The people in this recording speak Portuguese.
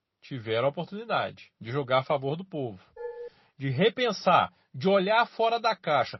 tiveram a oportunidade de jogar a favor do povo, de repensar, de olhar fora da caixa.